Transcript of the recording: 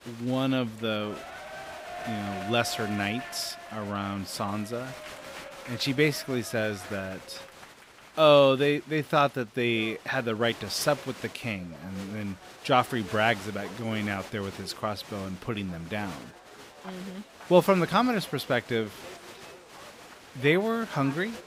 one of the, you know, lesser knights around Sansa. And she basically says that Oh, they they thought that they had the right to sup with the king and then Joffrey brags about going out there with his crossbow and putting them down. Mm-hmm. Well from the communist perspective they were hungry